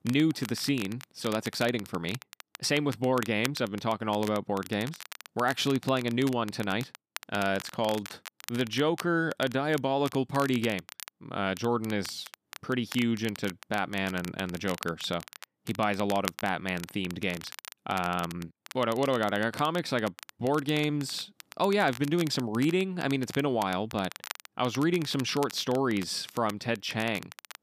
new to the scene, so that's exciting for me. Same with board games. I've been talking all about board games. We're actually playing a new one tonight. Uh, it's called The Joker, a Diabolical Party Game. Uh, Jordan is pretty huge into Batman and, and The Joker, so he buys a lot of Batman themed games. Um, what, do, what do I got? I got comics, I got board games. Oh, yeah, I've been doing some reading. I mean, it's been a while, but I was reading some short stories from Ted Chang.